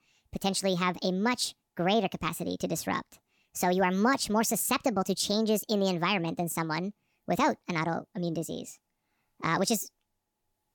potentially have a much greater capacity to disrupt. So you are much more susceptible to changes in the environment than someone without an autoimmune disease, uh, which is